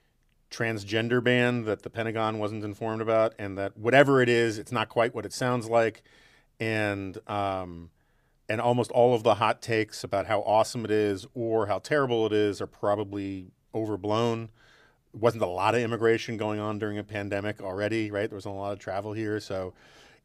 transgender ban that the Pentagon wasn't informed about and that whatever it is, it's not quite what it sounds like. And um, and almost all of the hot takes about how awesome it is or how terrible it is are probably overblown. There wasn't a lot of immigration going on during a pandemic already. Right. There was a lot of travel here. So